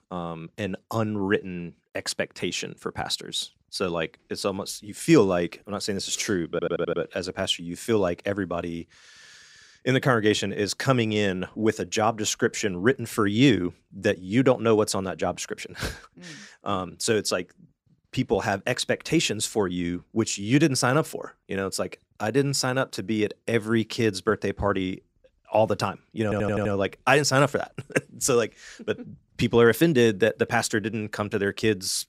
um an unwritten expectation for pastors so like it's almost you feel like i'm not saying this is true but as a pastor you feel like everybody in the congregation is coming in with a job description written for you that you don't know what's on that job description mm. um, so it's like people have expectations for you which you didn't sign up for you know it's like i didn't sign up to be at every kid's birthday party all the time you know like i didn't sign up for that so like but people are offended that the pastor didn't come to their kids